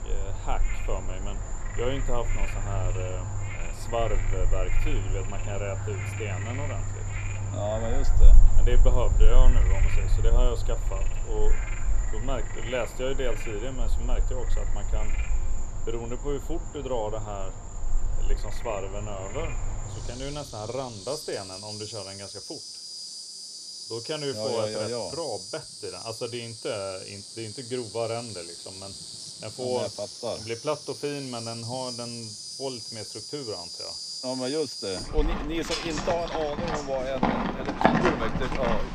eh, för mig. Men jag har ju inte haft Någon sån här eh, eh, svarvverktyg, du vet man kan räta ut stenen ordentligt. Ja, men just det. Men det behövde jag nu om man säger så det har jag skaffat och då märkte och läste jag ju dels i det. Men så märkte jag också att man kan, beroende på hur fort du drar det här liksom svarven över så kan du nästan randa stenen om du kör den ganska fort. Då kan du ja, få ja, ett ja, rätt ja. bra bett i den. Alltså, det är inte, inte grova ränder liksom, men den, får, ja, den, den blir platt och fin, men den, har, den får lite mer struktur antar jag. Ja, men just det. Och ni, ni som inte har en aning om vad en, eller Tormek, ja,